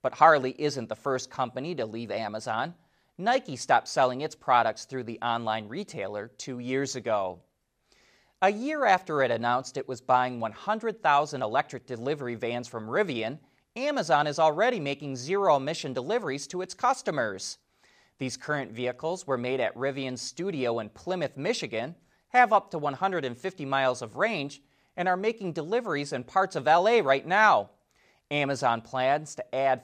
But Harley isn't the first company to leave Amazon. Nike stopped selling its products through the online retailer two years ago. A year after it announced it was buying 100,000 electric delivery vans from Rivian, Amazon is already making zero emission deliveries to its customers. These current vehicles were made at Rivian Studio in Plymouth, Michigan, have up to 150 miles of range, and are making deliveries in parts of LA right now. Amazon plans to add